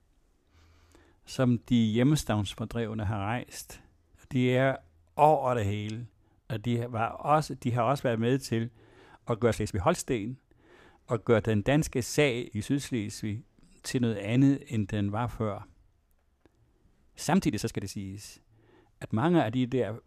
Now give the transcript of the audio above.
som de hjemmestavnsfordrevne har rejst. Og de er over det hele. Og de, var også, de har også været med til at gøre Slesvig Holsten og gør den danske sag i Sydslesvig til noget andet, end den var før. Samtidig så skal det siges, at mange af de der,